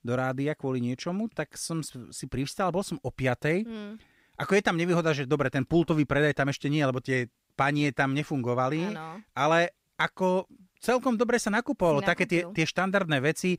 do rádia kvôli niečomu, tak som si privstal, bol som o piatej. Mm. Ako je tam nevýhoda, že dobre, ten pultový predaj tam ešte nie, lebo tie panie tam nefungovali. Áno. Ale ako... Celkom dobre sa nakupovalo, Nakupil. také tie, tie štandardné veci,